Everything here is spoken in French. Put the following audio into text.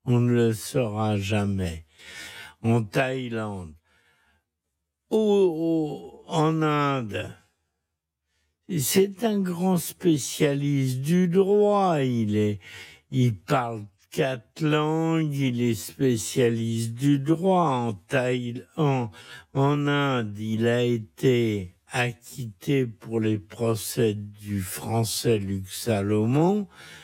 On ne le saura jamais. En Thaïlande, au, au, en Inde, c'est un grand spécialiste du droit. Il, est, il parle quatre langues, il est spécialiste du droit. En, Thaï- en, en Inde, il a été acquitté pour les procès du français Luc Salomon